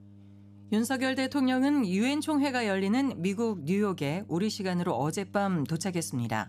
윤석열 대통령은 유엔 총회가 열리는 미국 뉴욕에 우리 시간으로 어젯밤 도착했습니다.